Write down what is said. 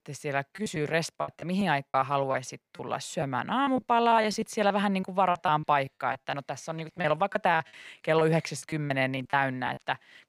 siellä kysyy Respa, että mihin aikaan haluaisit tulla syömään aamupalaa, ja sitten siellä vähän niin kuin varataan paikkaa. No niin meillä on vaikka tämä kello 90 niin täynnä, että